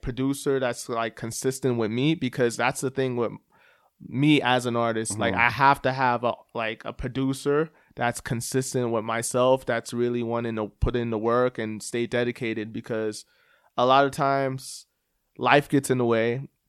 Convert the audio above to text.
producer that's like consistent with me because that's the thing with me as an artist mm-hmm. like i have to have a like a producer that's consistent with myself, that's really wanting to put in the work and stay dedicated because a lot of times life gets in the way.